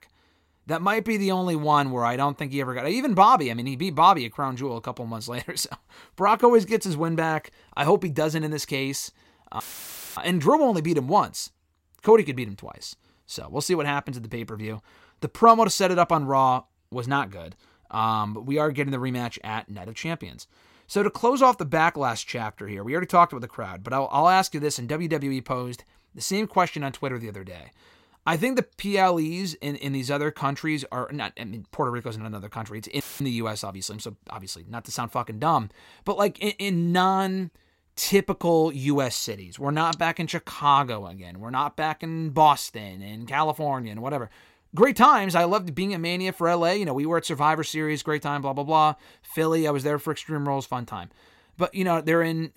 That might be the only one where I don't think he ever got. Even Bobby, I mean, he beat Bobby at Crown Jewel a couple months later. So Brock always gets his win back. I hope he doesn't in this case. Uh, and Drew only beat him once. Cody could beat him twice. So we'll see what happens at the pay per view. The promo to set it up on Raw was not good, um, but we are getting the rematch at Night of Champions. So to close off the back last chapter here, we already talked about the crowd, but I'll, I'll ask you this: and WWE posed the same question on Twitter the other day. I think the PLEs in, in these other countries are not. I mean, Puerto Rico is another country. It's in the U.S. Obviously, so obviously, not to sound fucking dumb, but like in, in non typical U.S. cities. We're not back in Chicago again. We're not back in Boston and California and whatever. Great times. I loved being a mania for L.A. You know, we were at Survivor Series. Great time. Blah blah blah. Philly. I was there for Extreme Rules. Fun time. But, you know, they're in